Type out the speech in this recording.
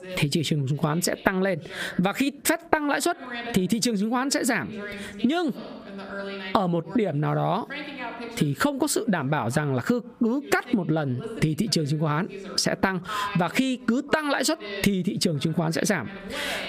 thì thị trường chứng khoán sẽ tăng lên và khi Fed tăng lãi suất thì thị trường chứng khoán sẽ giảm. Nhưng ở một điểm nào đó thì không có sự đảm bảo rằng là cứ cứ cắt một lần thì thị trường chứng khoán sẽ tăng và khi cứ tăng lãi suất thì thị trường chứng khoán sẽ giảm.